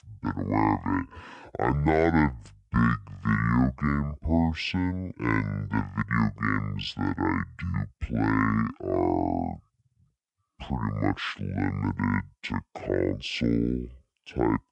been aware of it. I'm not a big video game person, and the video games that I do play are pretty much limited to console type